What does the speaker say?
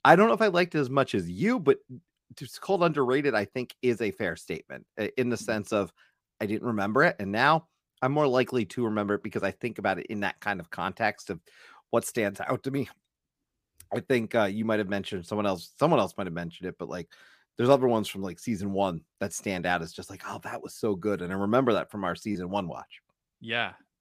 I don't know if I liked it as much as you, but it's called underrated I think is a fair statement in the sense of I didn't remember it and now I'm more likely to remember it because I think about it in that kind of context of what stands out to me. I think uh, you might have mentioned someone else, someone else might have mentioned it, but like there's other ones from like season 1 that stand out as just like oh that was so good and I remember that from our season 1 watch. Yeah.